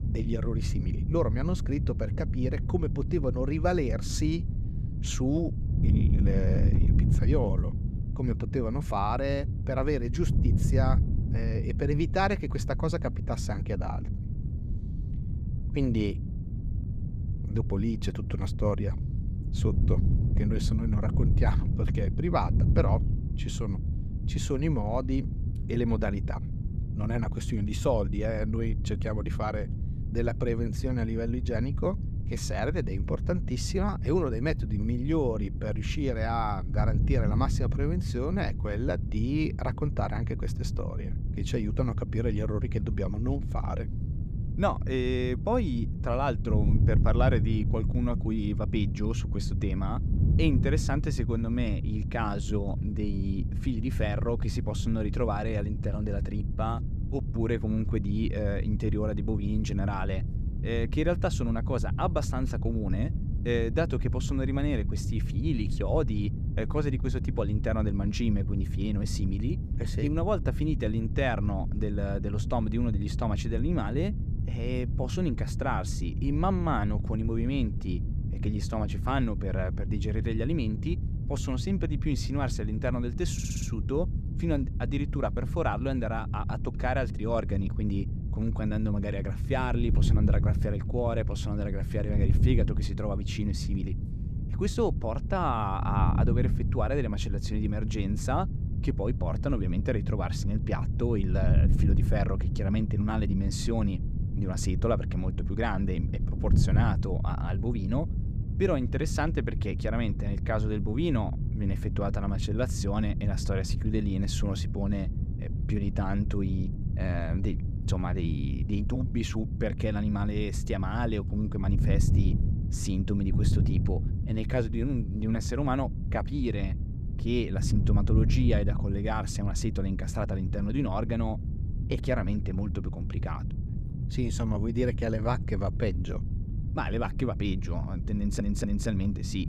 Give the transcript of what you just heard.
degli errori simili? Loro mi hanno scritto per capire come potevano rivalersi su il, il, il pizzaiolo, come potevano fare per avere giustizia e per evitare che questa cosa capitasse anche ad altri. Quindi, dopo lì c'è tutta una storia sotto, che adesso noi non raccontiamo perché è privata, però ci sono, ci sono i modi e le modalità. Non è una questione di soldi, eh? noi cerchiamo di fare della prevenzione a livello igienico. Che serve ed è importantissima. E uno dei metodi migliori per riuscire a garantire la massima prevenzione è quella di raccontare anche queste storie, che ci aiutano a capire gli errori che dobbiamo non fare. No, e poi, tra l'altro, per parlare di qualcuno a cui va peggio su questo tema, è interessante secondo me il caso dei fili di ferro che si possono ritrovare all'interno della trippa oppure comunque di eh, interiore di bovini in generale. Eh, che in realtà sono una cosa abbastanza comune, eh, dato che possono rimanere questi fili, chiodi, eh, cose di questo tipo all'interno del mangime, quindi fieno e simili. Eh sì. E una volta finiti all'interno del, dello stomaco di uno degli stomaci dell'animale, eh, possono incastrarsi. E man mano, con i movimenti che gli stomaci fanno per, per digerire gli alimenti, possono sempre di più insinuarsi all'interno del tessuto, fino a, addirittura a perforarlo e andare a, a, a toccare altri organi. Quindi comunque andando magari a graffiarli, possono andare a graffiare il cuore, possono andare a graffiare magari il fegato che si trova vicino e simili. E questo porta a, a dover effettuare delle macellazioni di emergenza che poi portano ovviamente a ritrovarsi nel piatto il, il filo di ferro che chiaramente non ha le dimensioni di una setola perché è molto più grande, e proporzionato a, al bovino, però è interessante perché chiaramente nel caso del bovino viene effettuata la macellazione e la storia si chiude lì e nessuno si pone più di tanto i, eh, dei... Insomma, dei, dei dubbi su perché l'animale stia male o comunque manifesti sintomi di questo tipo. E nel caso di un, di un essere umano, capire che la sintomatologia è da collegarsi a una setola incastrata all'interno di un organo è chiaramente molto più complicato. Sì, insomma, vuol dire che alle vacche va peggio? Ma alle vacche va peggio, tendenzialmente sì.